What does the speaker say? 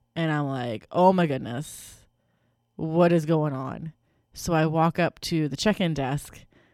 And I'm like, oh my goodness, what is going on? So I walk up to the check in desk,